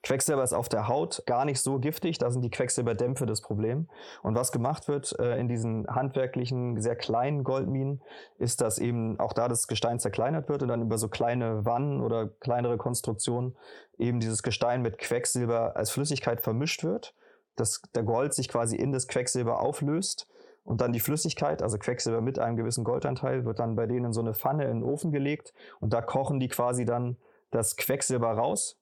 Quecksilber ist auf der Haut gar nicht so giftig, da sind die Quecksilberdämpfe das Problem. Und was gemacht wird äh, in diesen handwerklichen, sehr kleinen Goldminen, ist, dass eben auch da das Gestein zerkleinert wird und dann über so kleine Wannen oder kleinere Konstruktionen Eben dieses Gestein mit Quecksilber als Flüssigkeit vermischt wird, dass der Gold sich quasi in das Quecksilber auflöst und dann die Flüssigkeit, also Quecksilber mit einem gewissen Goldanteil, wird dann bei denen so eine Pfanne in den Ofen gelegt und da kochen die quasi dann das Quecksilber raus.